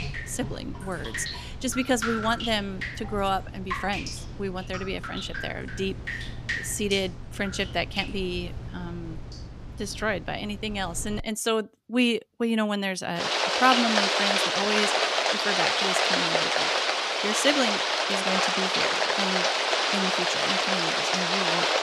sibling words just because we want them to grow up and be friends we want there to be a friendship there a deep seated friendship that can't be um destroyed by anything else. And and so we well, you know, when there's a, a problem among friends, we always refer back to this 20 year vision. Your sibling is going to be here and in the future, in 20 years, and you want